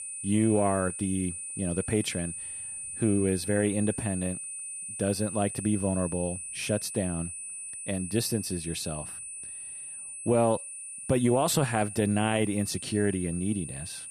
you are the, you know, the patron who is very independent, doesn't like to be vulnerable, shuts down, and distances yourself. Well, but you also have denied insecurity and neediness